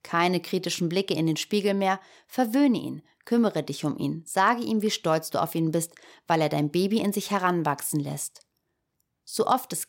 Keine kritischen Blicke in den Spiegel mehr. Verwöhne ihn, kümmere dich um ihn, sage ihm, wie stolz du auf ihn bist, weil er dein Baby in sich heranwachsen lässt. So oft es